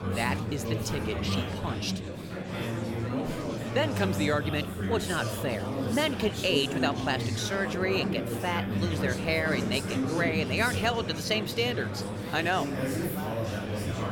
That is the ticket she punched. Then comes the argument well, it's not fair. Men can age without plastic surgery and get fat and lose their hair and they get gray and they aren't held to the same standards. I know.